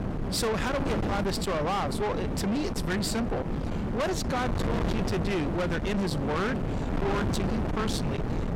So, how do we apply this to our lives? Well, it, to me, it's very simple. What has God told you to do, whether in his word or to you personally?